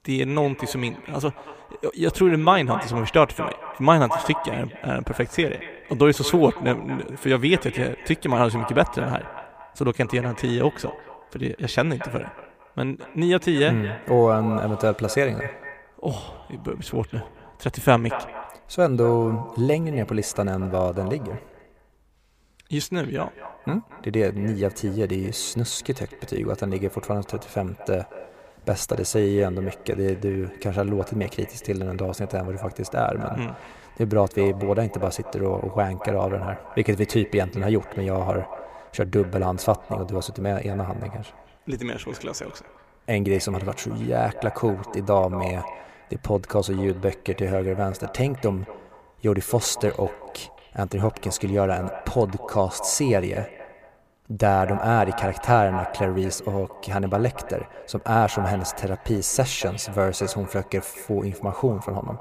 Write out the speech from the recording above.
det är någonting som inte, alltså, jag, jag tror det är Mindhunter som har förstört för mig. För Mindhunter tycker jag är en perfekt serie. Och då är det så svårt, när, för jag vet ju att jag tycker man har så mycket bättre än här. Så då kan jag inte ge den här en också. För det, jag känner inte för det. Men 9 och 10 mm. Och en eventuell placering där. Åh, oh, det börjar bli svårt nu. 35 mick. Så ändå längre ner på listan än vad den ligger. Just nu, ja. Mm. Det är det, 9 av tio, det är ju snuskigt högt betyg och att den ligger fortfarande 35 det bästa, det säger ju ändå mycket, det du kanske har låtit mer kritiskt till den en avsnittet än vad du faktiskt är, men mm. det är bra att vi båda inte bara sitter och skänker av den här, vilket vi typ egentligen har gjort, men jag har kört dubbelhandsfattning och du har suttit med ena handen kanske. Lite mer så skulle jag säga också. En grej som hade varit så jäkla coolt idag med det podcast och ljudböcker till höger och vänster, tänkt om Jodie Foster och Anthony Hopkins skulle göra en podcast serie där de är i karaktärerna Clarice och Hannibal Lecter som är som hennes terapisessions versus hon försöker få information från honom.